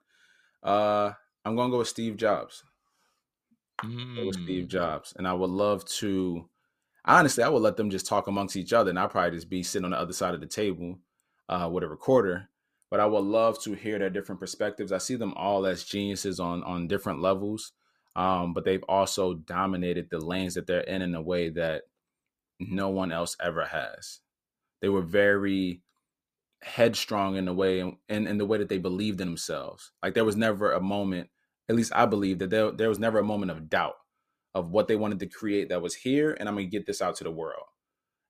Uh, I'm gonna go with Steve Jobs. Mm. Go with Steve Jobs, and I would love to honestly i would let them just talk amongst each other and i'd probably just be sitting on the other side of the table uh, with a recorder but i would love to hear their different perspectives i see them all as geniuses on on different levels um, but they've also dominated the lanes that they're in in a way that no one else ever has they were very headstrong in the way and in, in the way that they believed in themselves like there was never a moment at least i believe that there, there was never a moment of doubt of what they wanted to create that was here and i'm gonna get this out to the world